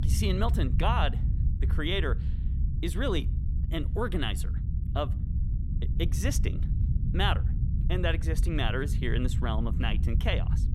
You see, in Milton, God, the creator, is really an organizer of existing matter. And that existing matter is here in this realm of night and chaos.